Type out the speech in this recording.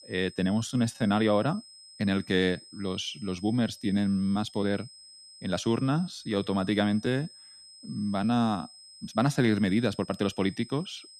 eh, tenemos un escenario ahora en el que los, los boomers tienen más poder en las urnas y automáticamente van a... Van a salir medidas por parte de los políticos